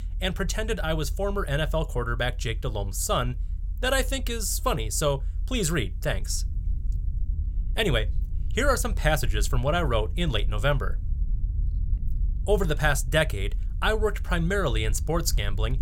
and pretended I was former NFL quarterback Jake Delhomme's son that I think is funny, so please read. Thanks. Anyway, here are some passages from what I wrote in late November. Over the past decade, I worked primarily in sports gambling